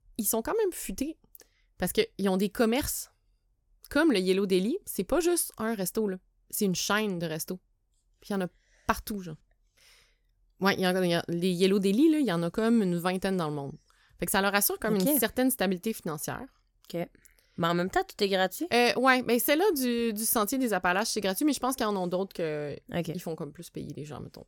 ils sont quand même futés. Parce qu'ils ont des commerces, comme le Yellow Daily, c'est pas juste un resto, là. C'est une chaîne de restos. Puis il y en a partout, genre. Ouais, y a, y a, les Yellow Daily, là, il y en a comme une vingtaine dans le monde. Fait que ça leur assure comme okay. une certaine stabilité financière. OK. Mais en même temps, tout est gratuit? Euh, ouais, mais celle-là du, du Sentier des Appalaches, c'est gratuit, mais je pense qu'il y en a d'autres qui okay. font comme plus payer les gens,